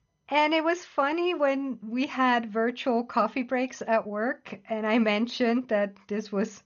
And it was funny when we had virtual coffee breaks at work, and I mentioned that this was